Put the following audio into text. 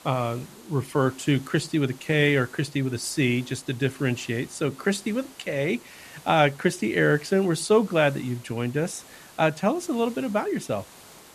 uh, refer to Christy with a K or Christy with a C just to differentiate. So, Christy with a K, uh, Christy Erickson, we're so glad that you've joined us. Uh, tell us a little bit about yourself.